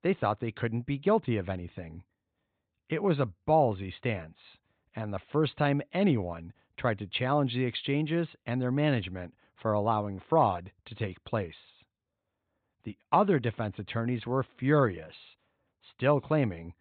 they thought they couldn't be guilty of anything. It was a ballsy stance, and the first time anyone tried to challenge the exchanges and their management for allowing fraud to take place. The other defense attorneys were furious, still claiming